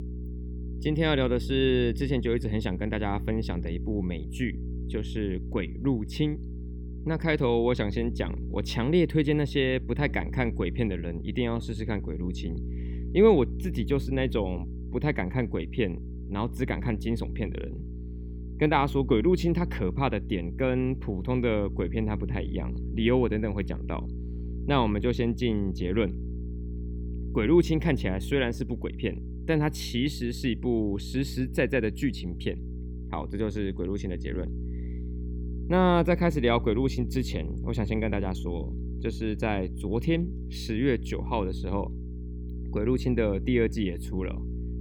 。今天要聊的是之前就一直很想跟大家分享的一部美剧，就是《鬼入侵》。那开头我想先讲，我强烈推荐那些不太敢看鬼片的人，一定要试试看《鬼入侵》，因为我自己就是那种不太敢看鬼片，然后只敢看惊悚片的人。跟大家说，《鬼入侵》它可怕的点跟普通的鬼片它不太一样，理由我等等会讲到。那我们就先进结论，《鬼入侵》看起来虽然是部鬼片，但它其实是一部实实在在,在的剧情片。好，这就是《鬼入侵》的结论。那在开始聊《鬼入侵》之前，我想先跟大家说，就是在昨天十月九号的时候，《鬼入侵》的第二季也出了。